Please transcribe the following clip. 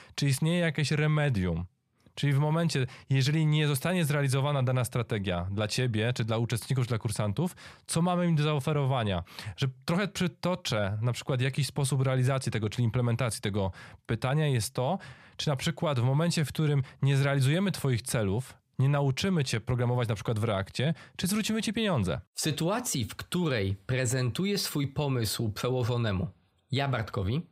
czy istnieje jakieś remedium. Czyli w momencie, jeżeli nie zostanie zrealizowana dana strategia dla ciebie, czy dla uczestników, czy dla kursantów, co mamy im do zaoferowania? Że trochę przytoczę na przykład jakiś sposób realizacji tego, czyli implementacji tego pytania jest to, czy na przykład w momencie, w którym nie zrealizujemy Twoich celów, nie nauczymy Cię programować na przykład w Reakcie, czy zwrócimy Ci pieniądze? W sytuacji, w której prezentuję swój pomysł przełożonemu ja Bartkowi,